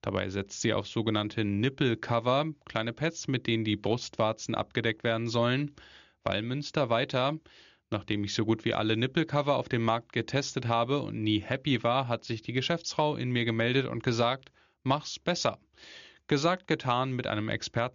Dabei setzt sie auf sogenannte Nippel-Cover, kleine Pads, mit denen die Brustwarzen abgedeckt werden sollen. Wallmünster weiter. Nachdem ich so gut wie alle Nippelcover auf dem Markt getestet habe und nie happy war, hat sich die Geschäftsfrau in mir gemeldet und gesagt, mach's besser. Gesagt, getan, mit einem